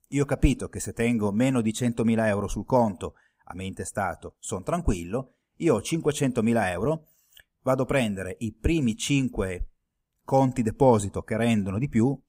Io ho capito che se tengo meno di 100.000 euro sul conto a me intestato, sono tranquillo. Io ho 500.000 euro, vado a prendere i primi 5 conti deposito che rendono di più,